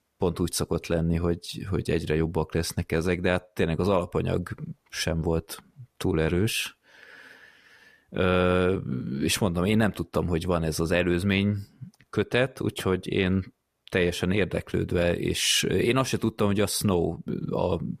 Pont úgy szokott lenni, hogy hogy egyre jobbak lesznek ezek, de hát tényleg az alapanyag sem volt túl erős. Üh, és mondom, én nem tudtam, hogy van ez az előzmény kötet, úgyhogy én teljesen érdeklődve, és én azt se tudtam, hogy a Snow a